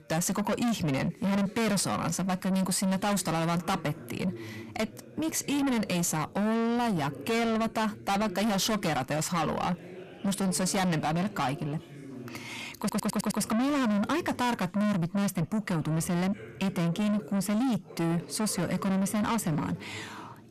se koko ihminen ja hänen persoonansa, vaikka niin kuin siinä taustalla olevaan tapettiin. Että miksi ihminen ei saa olla ja kelvata tai vaikka ihan sokerata, jos haluaa? Musta tuntuu, että se olisi jännempää meille kaikille koska meillähän on aika tarkat normit naisten pukeutumiselle, etenkin kun se liittyy sosioekonomiseen asemaan.